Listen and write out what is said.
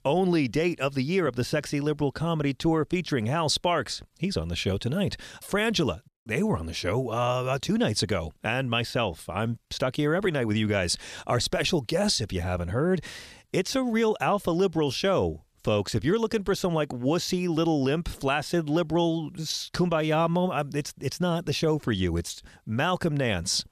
only date of the year of the sexy liberal comedy tour featuring Hal Sparks. He's on the show tonight. Frangela, they were on the show about uh, two nights ago. And myself, I'm stuck here every night with you guys. Our special guests, if you haven't heard, it's a real alpha liberal show, folks. If you're looking for some like wussy, little limp, flaccid liberal kumbaya moment, it's, it's not the show for you. It's Malcolm Nance